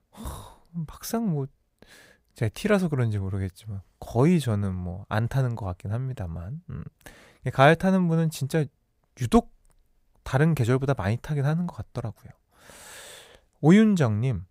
막상 뭐. 제가 티라서 그런지 모르겠지만 거의 저는 뭐안 타는 것 같긴 합니다만 음. 가을 타는 분은 진짜 유독 다른 계절보다 많이 타긴 하는 것 같더라고요 오윤정님